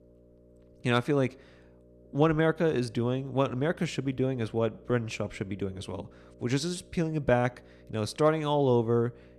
you know i feel like what america is doing what america should be doing is what brendan shaw should be doing as well which is just, just peeling it back you know starting all over